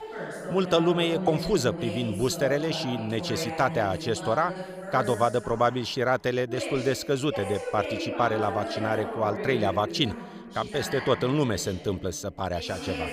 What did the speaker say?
Multă lume e confuză privind busterele și necesitatea acestora, ca dovadă probabil și ratele destul de scăzute de participare la vaccinare cu al treilea vaccin. Cam peste tot în lume se întâmplă să pare așa ceva.